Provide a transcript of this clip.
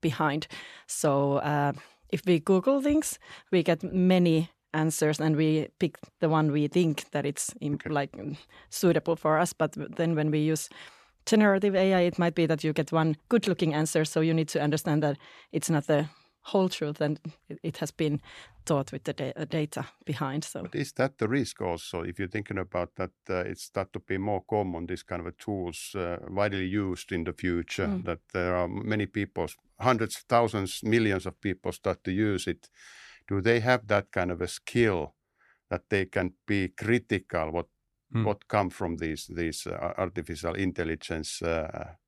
behind so uh, if we google things we get many answers and we pick the one we think that it's imp- okay. like um, suitable for us but then when we use generative ai it might be that you get one good looking answer so you need to understand that it's not the Whole truth and it has been taught with the da- data behind. So but is that the risk also? If you're thinking about that, uh, it's start to be more common. This kind of a tools uh, widely used in the future. Mm. That there are many people, hundreds, of thousands, millions of people start to use it. Do they have that kind of a skill that they can be critical? What mm. what come from these these uh, artificial intelligence uh,